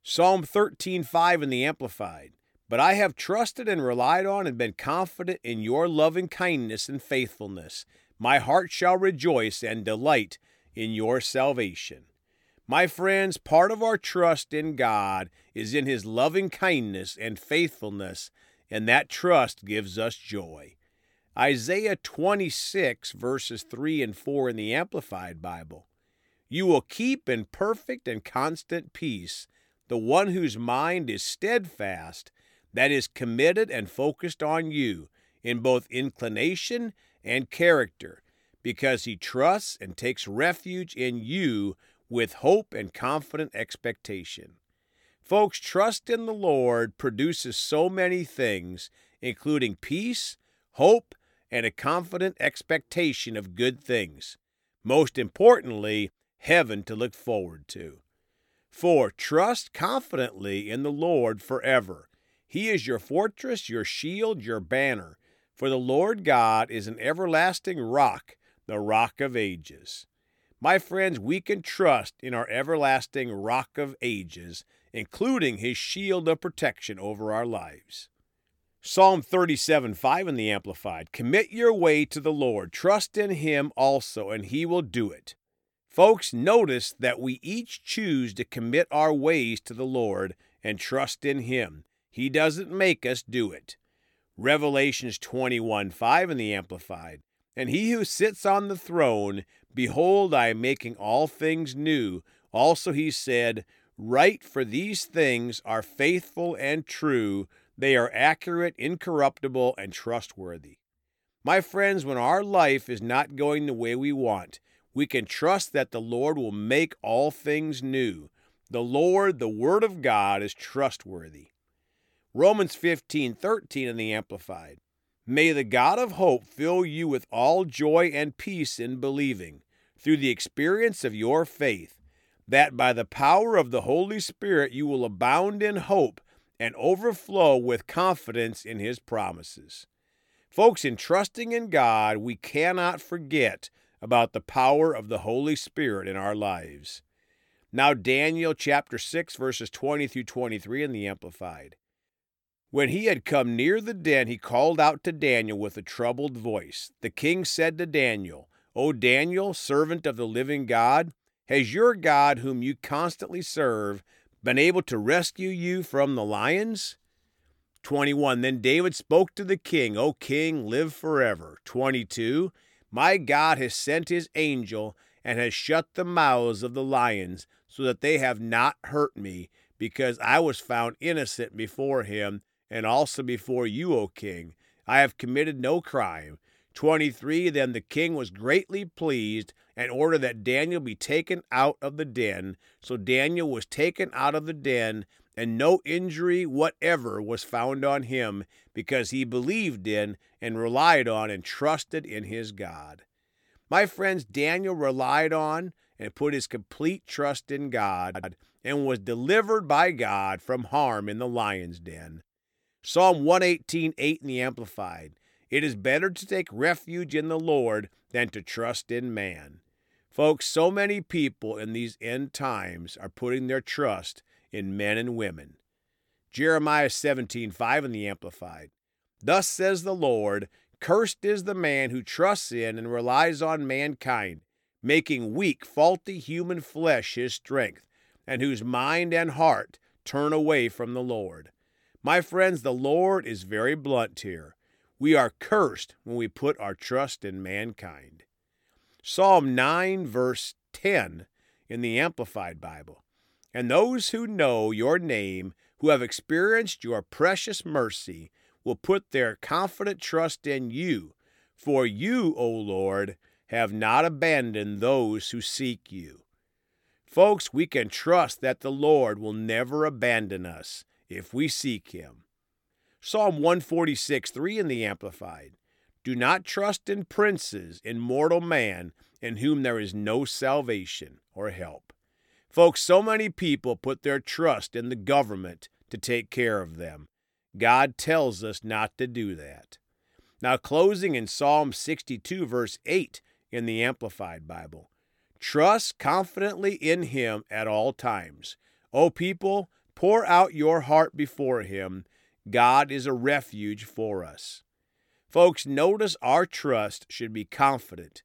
psalm thirteen five in the amplified but i have trusted and relied on and been confident in your loving kindness and faithfulness my heart shall rejoice and delight in your salvation. my friends part of our trust in god is in his loving kindness and faithfulness and that trust gives us joy. Isaiah 26, verses 3 and 4 in the Amplified Bible. You will keep in perfect and constant peace the one whose mind is steadfast, that is committed and focused on you, in both inclination and character, because he trusts and takes refuge in you with hope and confident expectation. Folks, trust in the Lord produces so many things, including peace, hope, and a confident expectation of good things. Most importantly, heaven to look forward to. For trust confidently in the Lord forever. He is your fortress, your shield, your banner. For the Lord God is an everlasting rock, the rock of ages. My friends, we can trust in our everlasting rock of ages, including his shield of protection over our lives. Psalm 37, 5 in the Amplified, commit your way to the Lord, trust in Him also, and He will do it. Folks, notice that we each choose to commit our ways to the Lord and trust in Him. He doesn't make us do it. Revelations 21, 5 in the Amplified, and He who sits on the throne, behold, I am making all things new. Also, He said, write for these things are faithful and true they are accurate, incorruptible and trustworthy. My friends, when our life is not going the way we want, we can trust that the Lord will make all things new. The Lord, the word of God is trustworthy. Romans 15:13 in the amplified. May the God of hope fill you with all joy and peace in believing, through the experience of your faith, that by the power of the Holy Spirit you will abound in hope. And overflow with confidence in his promises. Folks, in trusting in God, we cannot forget about the power of the Holy Spirit in our lives. Now, Daniel chapter 6, verses 20 through 23 in the Amplified. When he had come near the den, he called out to Daniel with a troubled voice. The king said to Daniel, O Daniel, servant of the living God, has your God, whom you constantly serve, been able to rescue you from the lions? 21. Then David spoke to the king, O king, live forever. 22. My God has sent his angel and has shut the mouths of the lions so that they have not hurt me, because I was found innocent before him and also before you, O king. I have committed no crime. 23. Then the king was greatly pleased and order that daniel be taken out of the den so daniel was taken out of the den and no injury whatever was found on him because he believed in and relied on and trusted in his god my friends daniel relied on and put his complete trust in god and was delivered by god from harm in the lion's den psalm one eighteen eight in the amplified it is better to take refuge in the lord than to trust in man folks so many people in these end times are putting their trust in men and women jeremiah seventeen five in the amplified thus says the lord cursed is the man who trusts in and relies on mankind making weak faulty human flesh his strength and whose mind and heart turn away from the lord. my friends the lord is very blunt here we are cursed when we put our trust in mankind. Psalm 9, verse 10 in the Amplified Bible. And those who know your name, who have experienced your precious mercy, will put their confident trust in you, for you, O Lord, have not abandoned those who seek you. Folks, we can trust that the Lord will never abandon us if we seek him. Psalm 146, 3 in the Amplified. Do not trust in princes, in mortal man, in whom there is no salvation or help. Folks, so many people put their trust in the government to take care of them. God tells us not to do that. Now, closing in Psalm 62, verse 8 in the Amplified Bible, trust confidently in Him at all times. O people, pour out your heart before Him. God is a refuge for us. Folks, notice our trust should be confident,